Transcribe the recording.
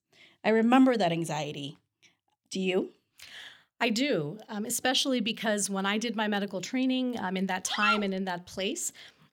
I remember that anxiety. Do you? I do, um, especially because when I did my medical training um, in that time and in that place,